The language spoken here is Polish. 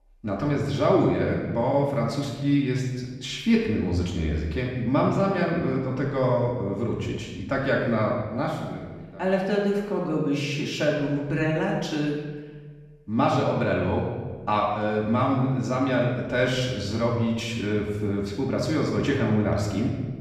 Natomiast żałuję, bo francuski jest świetnym muzycznie językiem i mam zamiar do tego wrócić. I tak jak na naszym rynku... Się... Ale wtedy w kogo byś szedł? W Brela czy...? Marzę o Brelu. A mam zamiar też zrobić, współpracując z Wojciechem Młynarskim.